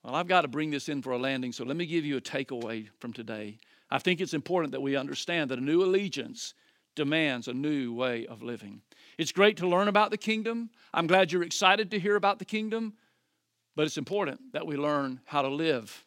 Well, I've got to bring this in for a landing, so let me give you a takeaway from today. I think it's important that we understand that a new allegiance demands a new way of living. It's great to learn about the kingdom. I'm glad you're excited to hear about the kingdom, but it's important that we learn how to live